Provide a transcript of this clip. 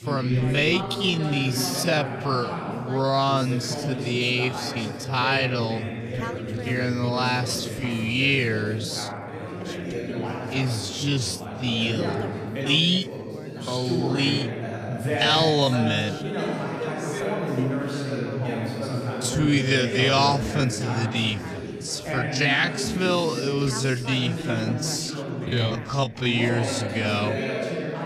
making these separate runs to the AFC title here in the last few years is just the elite, elite element to either the offense or the defense. For Jacksonville, it was their defense yep. a couple of years ago